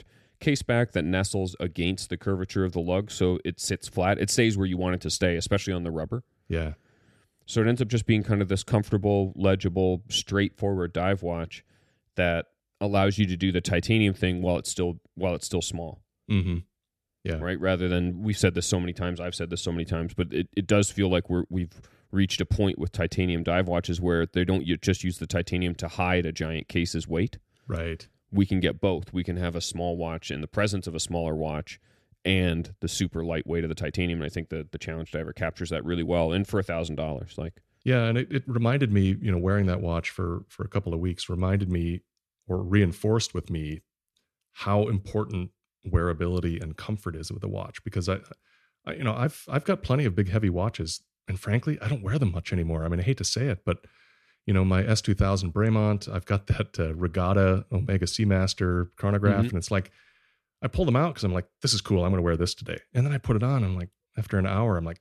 case back that nestles against the curvature of the lug so it sits flat it stays where you want it to stay especially on the rubber yeah so it ends up just being kind of this comfortable legible straightforward dive watch that allows you to do the titanium thing while it's still while it's still small mm-hmm yeah right rather than we've said this so many times I've said this so many times but it, it does feel like we're, we've reached a point with titanium dive watches where they don't you just use the titanium to hide a giant cases weight right we can get both. We can have a small watch in the presence of a smaller watch, and the super lightweight of the titanium. And I think that the challenge diver captures that really well in for a thousand dollars. Like yeah, and it, it reminded me, you know, wearing that watch for for a couple of weeks reminded me, or reinforced with me, how important wearability and comfort is with the watch. Because I, I you know, I've I've got plenty of big heavy watches, and frankly, I don't wear them much anymore. I mean, I hate to say it, but you know, my S2000 Bremont, I've got that uh, Regatta Omega Seamaster Chronograph. Mm-hmm. And it's like, I pull them out because I'm like, this is cool. I'm going to wear this today. And then I put it on. And I'm like, after an hour, I'm